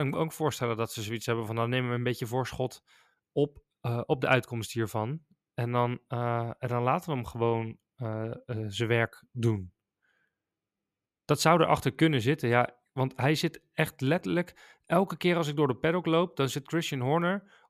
ik me ook voorstellen dat ze zoiets hebben: van, dan nou, nemen we een beetje voorschot op, uh, op de uitkomst hiervan. En dan, uh, en dan laten we hem gewoon uh, uh, zijn werk doen. Dat zou erachter kunnen zitten. Ja. Want hij zit echt letterlijk elke keer als ik door de paddock loop, dan zit Christian Horner